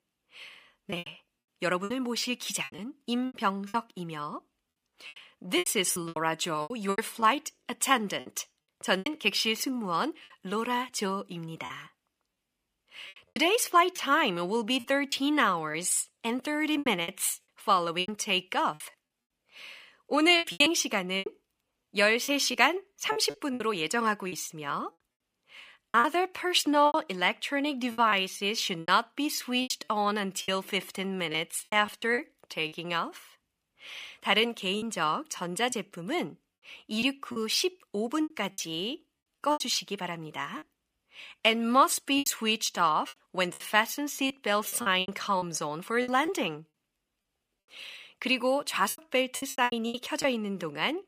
네, 여러분을 모실 기장은 임 병석이며 This is Laura Jo, your flight attendant. 저는 객실 승무원 로라 조입니다. Today's flight time will be 13 hours and 30 minutes. following takeoff. 오늘 비행 시간은 13시간 30분으로 예정하고 있으며 other personal electronic devices should not be switched on until minutes after taking off. 다른 개인적 전자 제품은 이륙 후 15분까지 꺼 주시기 바랍니다. and must be switched off when the fasten seat belt sign comes on for landing. 그리고 좌석 벨트 사인이 켜져 있는 동안